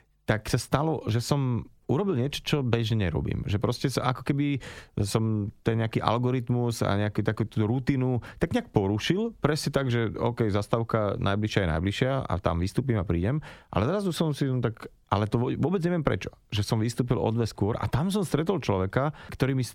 tak sa stalo, že som urobil niečo, čo bežne nerobím. Že proste sa, ako keby som ten nejaký algoritmus a nejakú takú tú rutinu tak nejak porušil. Presne tak, že OK, zastavka najbližšia je najbližšia a tam vystúpim a prídem. Ale zrazu som si tak... Ale to vôbec neviem prečo, že som vystúpil od skôr a tam som stretol človeka, ktorý mi